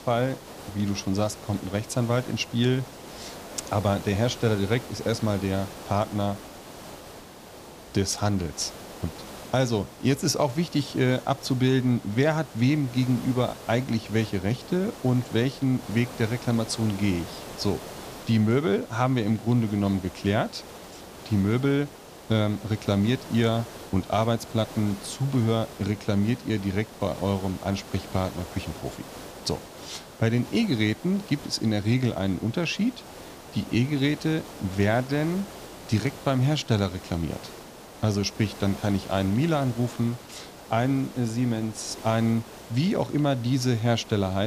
wie du schon sagst, kommt ein Rechtsanwalt ins Spiel. Aber der Hersteller direkt ist erstmal der Partner des Handels. Und also, jetzt ist auch wichtig äh, abzubilden, wer hat wem gegenüber eigentlich welche Rechte und welchen Weg der Reklamation gehe ich? So, die Möbel haben wir im Grunde genommen geklärt. Die Möbel ähm, reklamiert ihr und Arbeitsplatten, Zubehör reklamiert ihr direkt bei eurem Ansprechpartner Küchenprofi. So, bei den E-Geräten gibt es in der Regel einen Unterschied. Die E-Geräte werden direkt beim Hersteller reklamiert. Also sprich, dann kann ich einen Miele anrufen, einen Siemens, einen, wie auch immer diese Hersteller